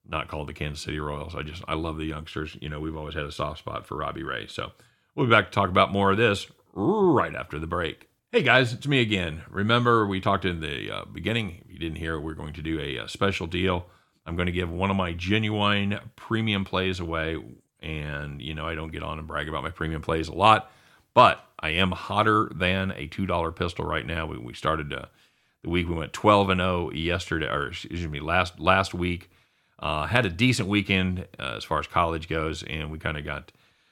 not called the kansas city royals i just i love the youngsters you know we've always had a soft spot for robbie ray so we'll be back to talk about more of this right after the break hey guys it's me again remember we talked in the uh, beginning if you didn't hear we're going to do a uh, special deal i'm going to give one of my genuine premium plays away and you know i don't get on and brag about my premium plays a lot but i am hotter than a two dollar pistol right now we, we started uh, the week we went 12 and 0 yesterday or excuse me last last week uh, had a decent weekend uh, as far as college goes, and we kind of got,